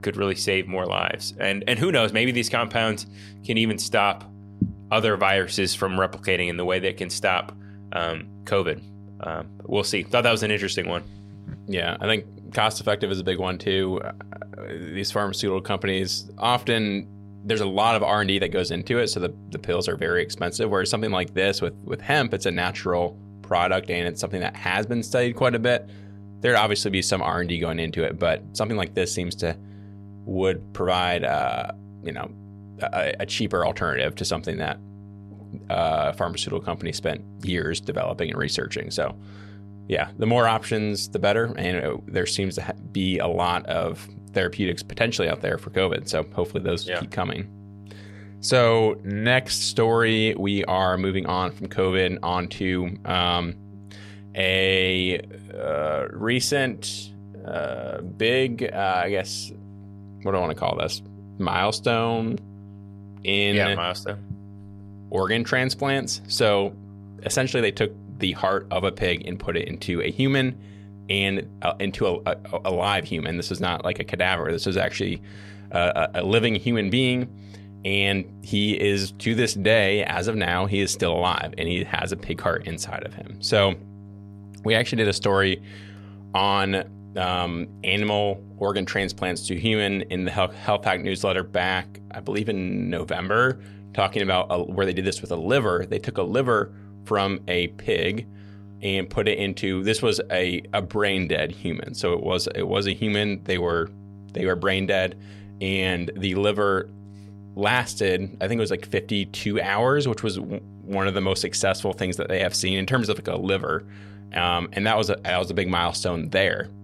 could really save more lives. And and who knows, maybe these compounds can even stop other viruses from replicating in the way that can stop um, COVID. Um, we'll see. Thought that was an interesting one. Yeah, I think cost effective is a big one too. Uh, these pharmaceutical companies often there's a lot of r&d that goes into it so the, the pills are very expensive whereas something like this with with hemp it's a natural product and it's something that has been studied quite a bit there'd obviously be some r&d going into it but something like this seems to would provide a uh, you know a, a cheaper alternative to something that a uh, pharmaceutical company spent years developing and researching so yeah, the more options, the better. And uh, there seems to ha- be a lot of therapeutics potentially out there for COVID. So hopefully those yeah. keep coming. So, next story, we are moving on from COVID onto um, a uh, recent uh, big, uh, I guess, what do I want to call this? Milestone in yeah, milestone. organ transplants. So, Essentially, they took the heart of a pig and put it into a human, and uh, into a, a, a live human. This is not like a cadaver. This is actually a, a living human being, and he is to this day, as of now, he is still alive, and he has a pig heart inside of him. So, we actually did a story on um, animal organ transplants to human in the Health, Health Hack newsletter back, I believe, in November, talking about a, where they did this with a liver. They took a liver. From a pig, and put it into this was a, a brain dead human, so it was it was a human. They were they were brain dead, and the liver lasted. I think it was like fifty two hours, which was w- one of the most successful things that they have seen in terms of like a liver, um, and that was a that was a big milestone there.